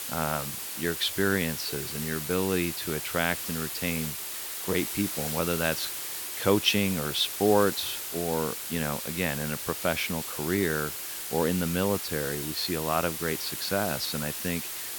um, your experiences and your ability to attract and retain great people. And whether that's coaching or sports or, you know, again, in a professional career or in the military, we see a lot of great success. And I think